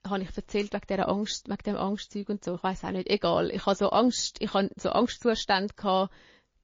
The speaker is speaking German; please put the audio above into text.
habe ich erzählt, wegen der Angst wegen dem Angst- und so ich weiß auch nicht egal ich habe so Angst ich habe so Angstzustand